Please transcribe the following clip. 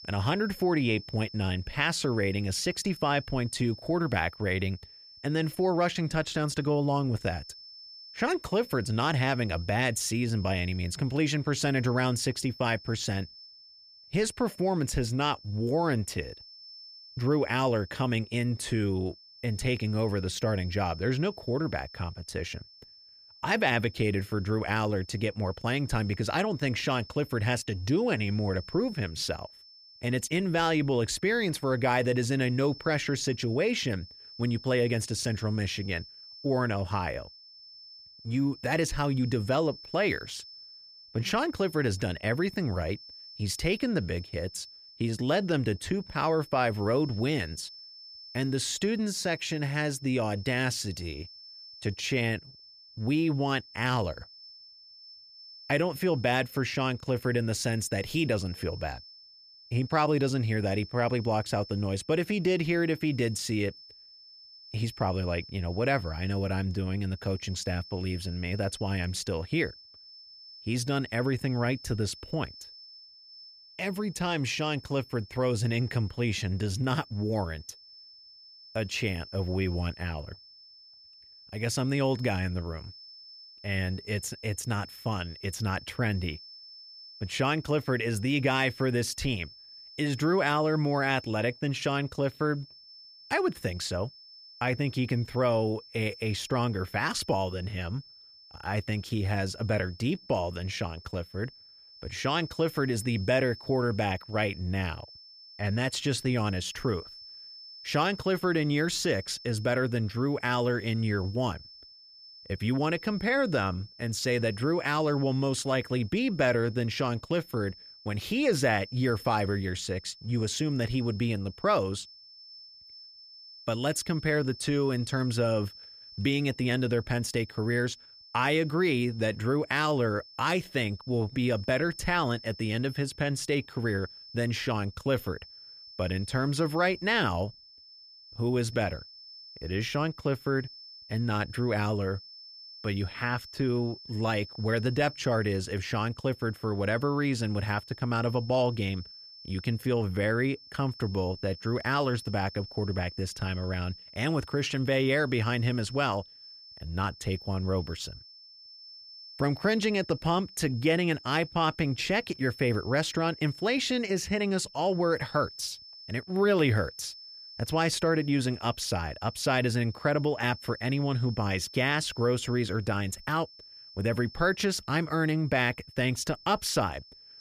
and 148.9 passer rating a 65.2 quarterback rating and then four rushing touchdowns to go along with that sean clifford's not having a bad season by any means completion percentage around 65% his performance has not warranted drew aller coming into and taking over the starting job there's no quarterback competition i've advocated for drew aller to get more playing time because i don't think sean clifford has to do any more to prove himself and it's invaluable experience for a guy that is in a no pressure situation when you play against a Central Michigan or an Ohio. You that is how you develop players. But Sean Clifford has done everything right. He's taken the big hits. He's led them to two power five road wins. And the student section has the audacity to chant, We want Aller. I don't feel bad for Sean Clifford in the sense that he doesn't feel bad. He probably doesn't hear that. He probably blocks out the noise. But if he did hear it, if he did see it. He's probably like, you know, whatever. I know what I'm doing, and the coaching staff believes in me. That's why I'm still here. He's done everything right to this point. Every time Sean Clifford throws an incompletion does not warrant a chant of, We want Aller. I guess I'm the old guy in the room, and it's, it's not fun. It's not trendy. But Sean Clifford is the guy for this team. Is Drew Aller more athletic than Sean Clifford? I would think so. I think he can throw a, a stronger fastball than him. I think he has a better deep ball than Sean Clifford. But Sean Clifford is the better quarterback right now. And that's just the honest truth. Sean Clifford in year six is better than Drew Aller in year one. If you want to compare them and say that Drew Aller will most likely be better than Sean Clifford when he is at year five or year six, you assume that he would be in the pros. But let's compare the two in terms of being at the end of their Penn State careers. I agree that Drew Aller, I think, will be a better talent at the end of his Penn State career than Sean Clifford. But in terms of right now, who is better? It is Sean Clifford and not Drew Aller. But you have to like where the depth chart is. If Sean Clifford, for whatever reason, would have to come out of a ball game. You can feel very comfortable that Drew Aller's the backup quarterback this time around, and with Christian Bayer behind him as well, and not Taquan Roberson. From cringing at the pump to getting an eye popping check at your favorite restaurant, inflation is hitting us all where it hurts, and it really hurts. That's why I started using Upside. Upside is an incredible app for anyone who buys gas, groceries, or dines out. With every purchase, I'm earning back thanks to Upside.